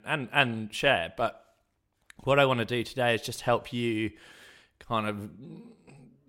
and and share but what i want to do today is just help you kind of